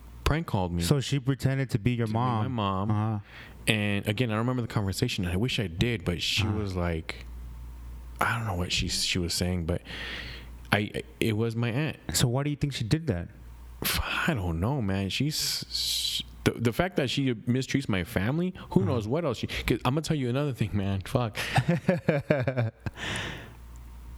prank called me. So she pretended to be your she mom. My mom, uh-huh. and again, I remember the conversation. I wish I did, but she uh-huh. was like, "I don't know what she she was saying," but I it was my aunt. So why do you think she did that? I don't know, man. She's the, the fact that she mistreats my family. Who uh-huh. knows what else she? I'm gonna tell you another thing, man. Fuck.